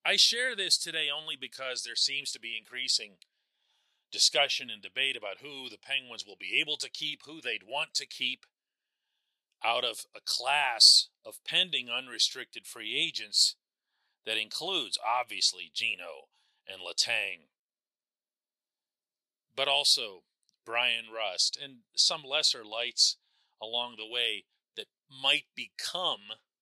I share this today only because there seems to be increasing discussion and debate about who the Penguins will be able to keep, who they'd want to keep out of a class of pending unrestricted free agents that includes, obviously, Gino and Latang, but also Brian Rust and some lesser lights along the way that might become